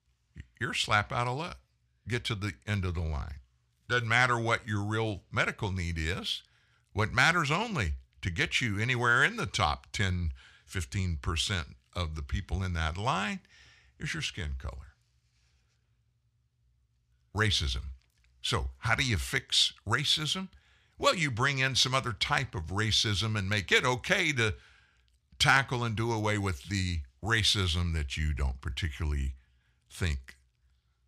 you're slap out of luck. Get to the end of the line. Doesn't matter what your real medical need is, what matters only to get you anywhere in the top 10, 15%. Of the people in that line is your skin color. Racism. So, how do you fix racism? Well, you bring in some other type of racism and make it okay to tackle and do away with the racism that you don't particularly think